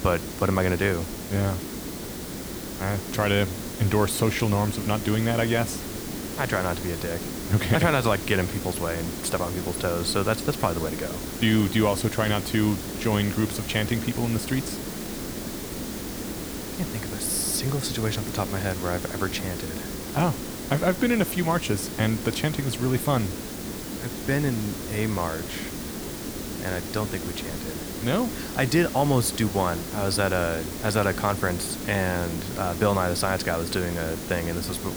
but what am i gonna do yeah i try to endorse social norms of not doing that i guess I try not to be a dick. Okay. I try not to like get in people's way and step on people's toes. So that's that's probably the way to go. Do you do you also try not to join groups of chanting people in the streets? I can't think of a single situation off the top of my head where I've ever chanted. Oh. I've I've been in a few marches and the chanting is really fun. I've been in a march. And I don't think we chanted. No, I did almost do one. I was at a, I was at a conference, and uh, Bill and I, the science guy, was doing a thing. And this was,